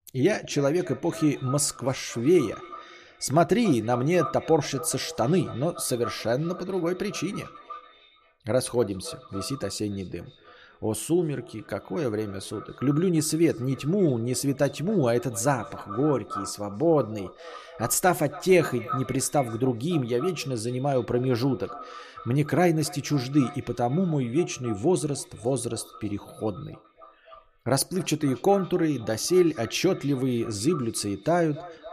Я человек эпохи Москва-Швея. Смотри, на мне топорщатся штаны, но совершенно по другой причине. Расходимся. Висит осенний дым. О, сумерки! Какое время суток! Люблю не свет, не тьму, не светотьму, А этот запах горький и свободный. Отстав от тех, и не пристав к другим, Я вечно занимаю промежуток. Мне крайности чужды, И потому мой вечный возраст — возраст переходный. Расплывчатые контуры, досель, Отчетливые зыблются и тают,